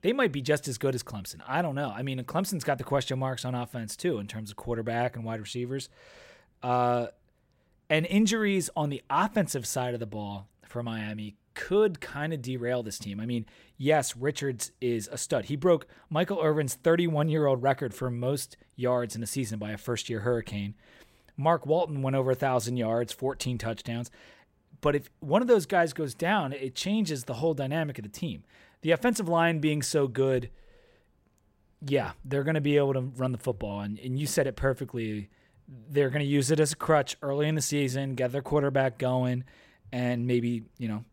they might be just as good as Clemson. I don't know. I mean, and Clemson's got the question marks on offense too, in terms of quarterback and wide receivers. Uh, and injuries on the offensive side of the ball for Miami could kind of derail this team. I mean, yes, Richards is a stud. He broke Michael Irvin's 31 year old record for most yards in a season by a first year hurricane. Mark Walton went over 1,000 yards, 14 touchdowns but if one of those guys goes down it changes the whole dynamic of the team the offensive line being so good yeah they're going to be able to run the football and, and you said it perfectly they're going to use it as a crutch early in the season get their quarterback going and maybe you know